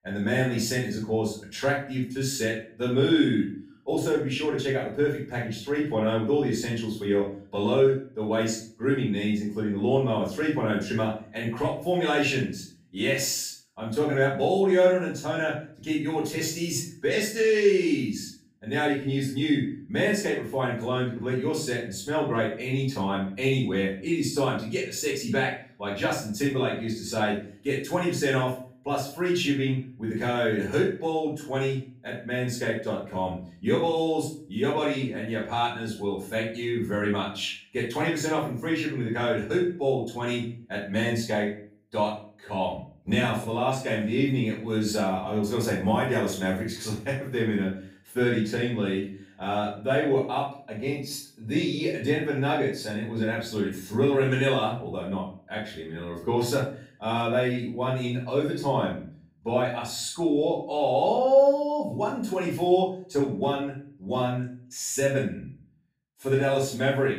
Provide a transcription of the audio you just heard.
and the manly scent is of course attractive to set the mood also be sure to check out the perfect package 3.0 with all the essentials for your below the waist grooming needs including the lawnmower 3.0 trimmer and crop formulations yes i'm talking about ball deodorant and toner to keep your testies besties and now you can use the new manscaped Refined cologne to complete your set and smell great anytime anywhere it is time to get the sexy back like justin timberlake used to say get 20% off plus free shipping with the code hoopball20 at manscaped.com your balls your body and your partners will thank you very much get 20% off and free shipping with the code hoopball20 at manscaped.com now, for the last game of the evening, it was—I uh, was going to say my Dallas Mavericks because I have them in a thirty-team league. Uh, they were up against the Denver Nuggets, and it was an absolute thriller in Manila, although not actually in Manila, of course. Uh, they won in overtime by a score of one twenty-four to one one-seven for the Dallas